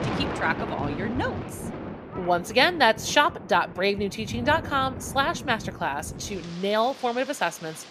to keep track of all your notes. Once again, that's shop.bravenewteaching.com slash masterclass to nail formative assessments